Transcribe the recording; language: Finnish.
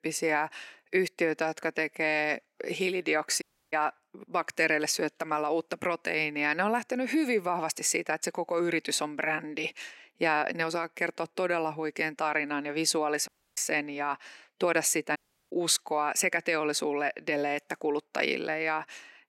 Yhtiöitä, jotka tekee hiilidioksidia bakteereille syöttämällä uutta proteiinia. ne on lähtenyt hyvin vahvasti siitä, että se koko yritys on brändi ja ne osaa kertoa todella huikean tarinan ja visualisoida sen ja tuoda sitä kuin uskoa sekä teollisuudelle että kuluttajille ja,